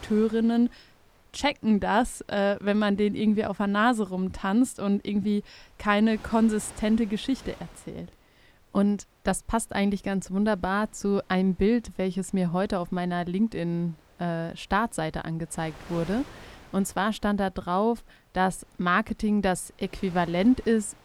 checken das, äh, wenn man den irgendwie auf der Nase rumtanzt und irgendwie keine konsistente Geschichte erzählt. Und das passt eigentlich ganz wunderbar zu einem Bild, welches mir heute auf meiner LinkedIn äh, Startseite angezeigt wurde. Und zwar stand da drauf, dass Marketing das Äquivalent ist,